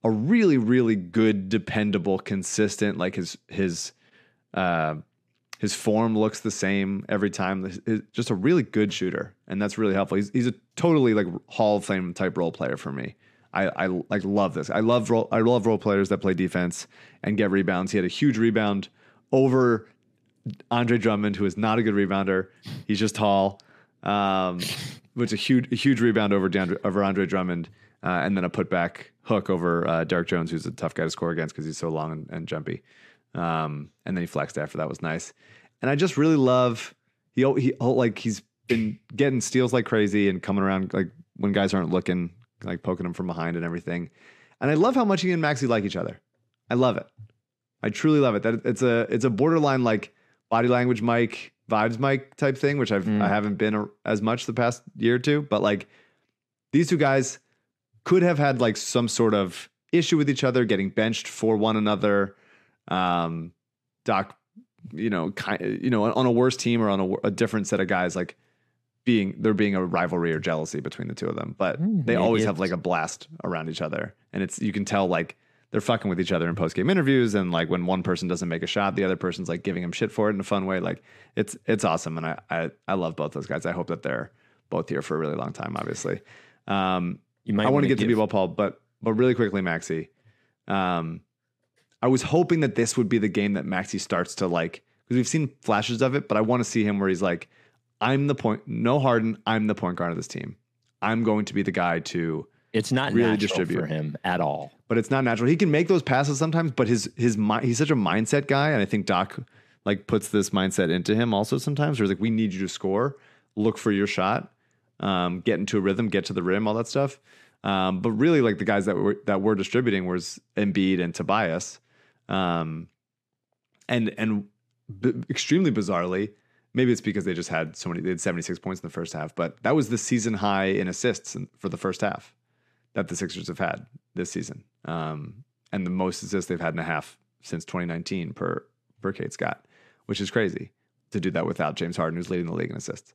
a really really good, dependable, consistent like his his. Uh, his form looks the same every time. He's just a really good shooter, and that's really helpful. He's, he's a totally like Hall of Fame type role player for me. I, I, I love this. I love role, I love role players that play defense and get rebounds. He had a huge rebound over Andre Drummond, who is not a good rebounder. He's just tall. Um, it's a huge a huge rebound over Dandre, over Andre Drummond, uh, and then a putback hook over uh, Derek Jones, who's a tough guy to score against because he's so long and, and jumpy um and then he flexed after that was nice. And I just really love he he, like he's been getting steals like crazy and coming around like when guys aren't looking like poking him from behind and everything. And I love how much he and Maxi like each other. I love it. I truly love it. That it's a it's a borderline like body language Mike vibes Mike type thing which I've mm. I haven't been a, as much the past year or two, but like these two guys could have had like some sort of issue with each other getting benched for one another. Um, Doc, you know, kind of, you know, on a worse team or on a, a different set of guys, like being there being a rivalry or jealousy between the two of them, but mm, they always gives. have like a blast around each other. And it's you can tell like they're fucking with each other in post game interviews. And like when one person doesn't make a shot, the other person's like giving him shit for it in a fun way. Like it's it's awesome. And I, I, I love both those guys. I hope that they're both here for a really long time, obviously. Um, you might want to get to people paul but, but really quickly, Maxie, um, I was hoping that this would be the game that Maxi starts to like because we've seen flashes of it, but I want to see him where he's like, "I'm the point, no Harden, I'm the point guard of this team. I'm going to be the guy to." It's not really natural distribute for him at all, but it's not natural. He can make those passes sometimes, but his his he's such a mindset guy, and I think Doc like puts this mindset into him also sometimes. Where he's like we need you to score, look for your shot, um, get into a rhythm, get to the rim, all that stuff. Um, but really, like the guys that were that were distributing was Embiid and Tobias. Um and and b- extremely bizarrely, maybe it's because they just had so many. They had seventy six points in the first half, but that was the season high in assists in, for the first half that the Sixers have had this season. Um, and the most assists they've had in a half since twenty nineteen per per Kate Scott, which is crazy to do that without James Harden, who's leading the league in assists.